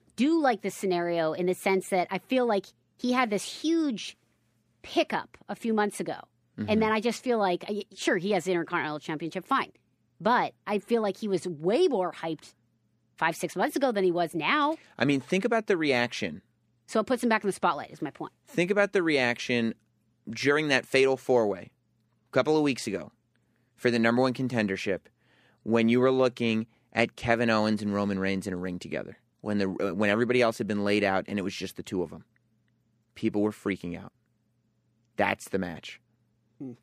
do like this scenario in the sense that I feel like he had this huge pickup a few months ago. Mm-hmm. And then I just feel like, sure, he has the Intercontinental Championship, fine. But I feel like he was way more hyped five, six months ago than he was now. I mean, think about the reaction. So it puts him back in the spotlight, is my point. Think about the reaction during that fatal four way a couple of weeks ago for the number one contendership when you were looking at Kevin Owens and Roman Reigns in a ring together when the when everybody else had been laid out and it was just the two of them people were freaking out that's the match